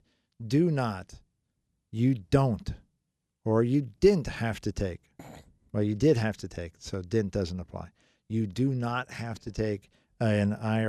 do not, you don't, or you didn't have to take, well, you did have to take, so didn't doesn't apply. you do not have to take uh, an